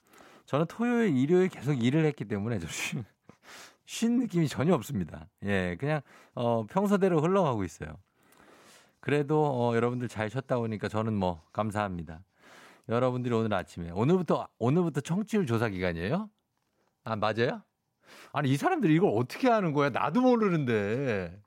저는 토요일, 일요일 계속 일을 했기 때문에 저. 심쉰 느낌이 전혀 없습니다. 예, 그냥, 어, 평소대로 흘러가고 있어요. 그래도, 어, 여러분들 잘 쉬었다 보니까 저는 뭐, 감사합니다. 여러분들이 오늘 아침에, 오늘부터, 오늘부터 청취율 조사 기간이에요? 아, 맞아요? 아니, 이 사람들이 이걸 어떻게 하는 거야? 나도 모르는데.